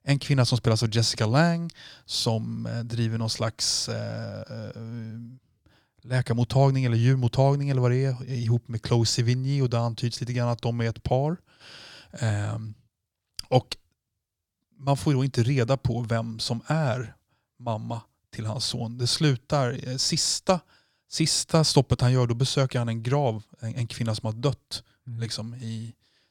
en kvinna som spelas av Jessica Lang som eh, driver någon slags eh, eh, läkarmottagning eller djurmottagning eller vad det är, ihop med Chloe Sevigny och det antyds lite grann att de är ett par. Eh, och man får ju inte reda på vem som är mamma till hans son. Det slutar, sista, sista stoppet han gör då besöker han en grav, en, en kvinna som har dött mm. liksom